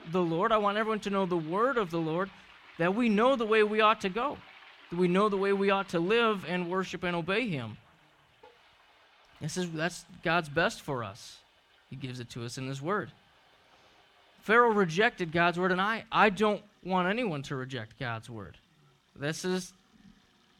the Lord. I want everyone to know the Word of the Lord, that we know the way we ought to go, that we know the way we ought to live and worship and obey Him. This is, that's God's best for us. He gives it to us in His Word. Pharaoh rejected God's Word, and I, I don't want anyone to reject God's Word. This is